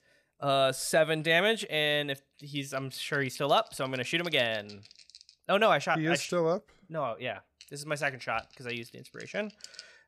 uh, seven damage. And if he's, I'm sure he's still up. So I'm gonna shoot him again. Oh no! I shot. He I is sh- still up. No, yeah. This is my second shot because I used the inspiration.